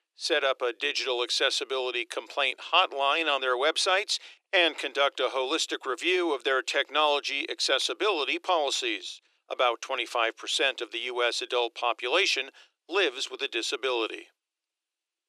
set up a digital accessibility complaint hotline on their websites, and conduct a holistic review of their technology accessibility policies. About 25% of the U.S. adult population lives with a disability.